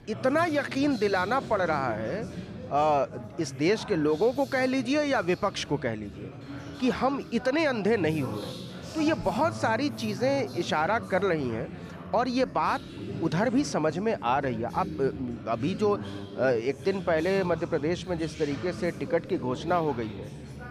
इतना यकीन दिलाना पड़ रहा है आ, इस देश के लोगों को कह लीजिए या विपक्ष को कह लीजिए कि हम इतने अंधे नहीं हुए हैं तो ये बहुत सारी चीज़ें इशारा कर रही हैं और ये बात उधर भी समझ में आ रही है आप अभी जो एक दिन पहले मध्य प्रदेश में जिस तरीके से टिकट की घोषणा हो गई है